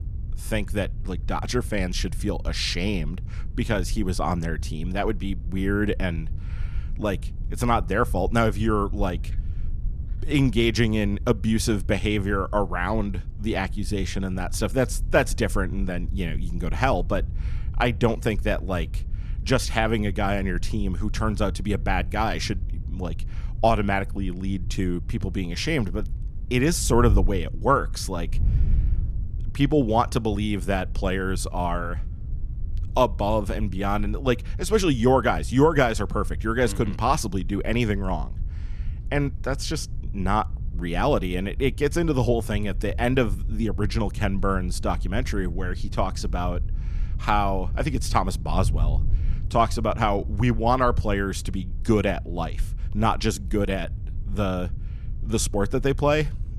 Think that like Dodger fans should feel ashamed because he was on their team, that would be weird and like it's not their fault. Now, if you're like engaging in abusive behavior around the accusation and that stuff, that's that's different, and then you know you can go to hell. But I don't think that like just having a guy on your team who turns out to be a bad guy should like automatically lead to people being ashamed, but it is sort of the way it works, like people want to believe that players are above and beyond and like especially your guys your guys are perfect your guys mm-hmm. couldn't possibly do anything wrong and that's just not reality and it, it gets into the whole thing at the end of the original ken burns documentary where he talks about how i think it's thomas boswell talks about how we want our players to be good at life not just good at the the sport that they play